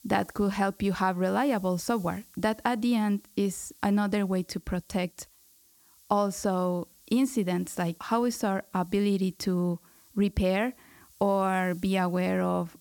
that could help you have reliable software? That at the end is another way to protect. Also, incidents like how is our ability to repair or be aware of uh,